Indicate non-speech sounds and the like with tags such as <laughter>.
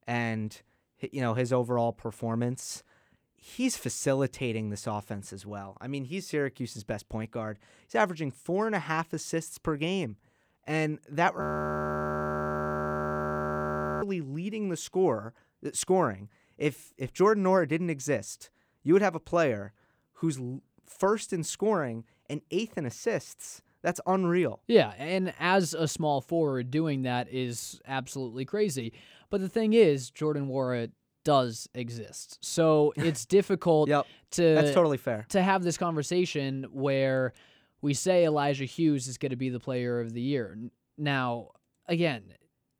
and you, know, his overall performance. He's facilitating this offense as well. I mean, he's Syracuse's best point guard. He's averaging four and a half assists per game, and that ranks nearly leading the score scoring. If, if Jordan Nora didn't exist, you would have a player who's first in scoring and eighth in assists. That's unreal. Yeah, and as a small forward, doing that is absolutely crazy. But the thing is, Jordan Warren does exist. So it's difficult <laughs> yep, to That's totally fair. To have this conversation where we say Elijah Hughes is gonna be the player of the year. Now, again,